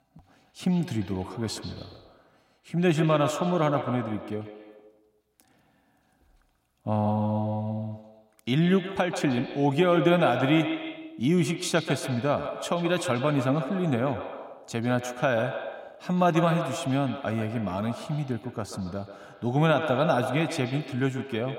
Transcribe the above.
힘 드리도록 하겠습니다. 힘내실 만한 선물 하나 보내드릴게요. 어... 1687님 5 개월 된 아들이 이유식 시작했습니다. 처음이라 절반 이상은 흘리네요. 재빈아 축하해 한 마디만 해주시면 아이에게 많은 힘이 될것 같습니다. 녹음해놨다가 나중에 재빈이 들려줄게요.